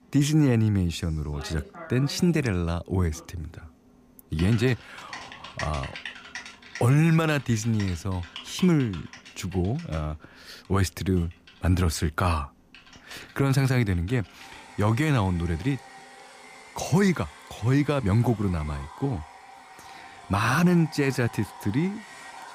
디즈니 애니메이션으로 제작된 신데렐라 OST입니다. 이게 이제 아, 얼마나 디즈니에서 힘을 주고 아, OST를 만들었을까 그런 상상이 되는 게 여기에 나온 노래들이 거의가 거의가 명곡으로 남아 있고 많은 재즈 아티스트들이